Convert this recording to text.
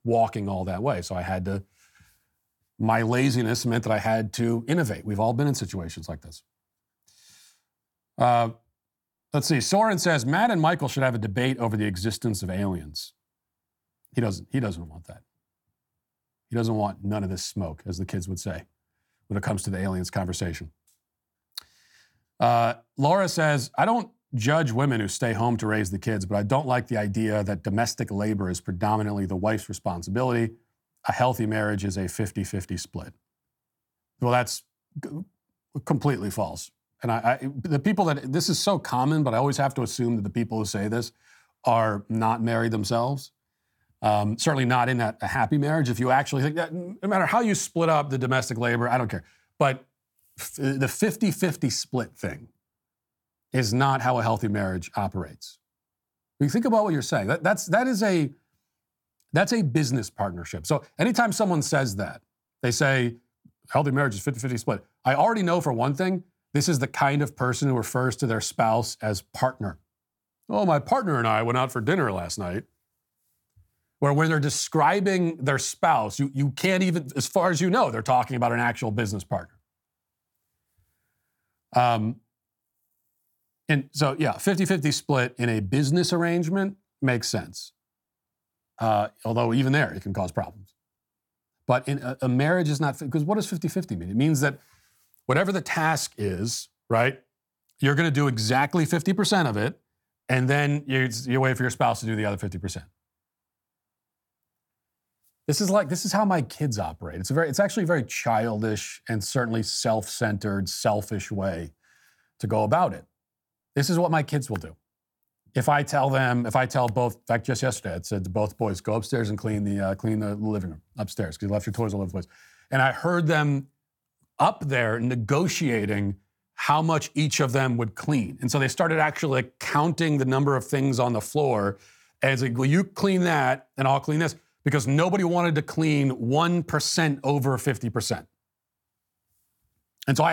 walking all that way so i had to my laziness meant that i had to innovate we've all been in situations like this uh, let's see soren says matt and michael should have a debate over the existence of aliens he doesn't he doesn't want that he doesn't want none of this smoke, as the kids would say, when it comes to the alien's conversation. Uh, laura says, i don't judge women who stay home to raise the kids, but i don't like the idea that domestic labor is predominantly the wife's responsibility. a healthy marriage is a 50-50 split. well, that's completely false. and I, I, the people that this is so common, but i always have to assume that the people who say this are not married themselves. Um, certainly not in that, a happy marriage. If you actually think that, no matter how you split up the domestic labor, I don't care. But f- the 50 50 split thing is not how a healthy marriage operates. When you think about what you're saying. That, that's, that is a, that's a business partnership. So anytime someone says that, they say, healthy marriage is 50 50 split. I already know for one thing, this is the kind of person who refers to their spouse as partner. Oh, well, my partner and I went out for dinner last night where when they're describing their spouse, you, you can't even, as far as you know, they're talking about an actual business partner. Um, and so, yeah, 50-50 split in a business arrangement makes sense. Uh, although even there, it can cause problems. But in a, a marriage is not, because what does 50-50 mean? It means that whatever the task is, right, you're going to do exactly 50% of it, and then you, you wait for your spouse to do the other 50% this is like this is how my kids operate it's a very it's actually a very childish and certainly self-centered selfish way to go about it this is what my kids will do if i tell them if i tell both in fact just yesterday i said to both boys go upstairs and clean the uh, clean the living room upstairs because you left your toys all over the place and i heard them up there negotiating how much each of them would clean and so they started actually counting the number of things on the floor as like well you clean that and i'll clean this because nobody wanted to clean 1% over 50%. And so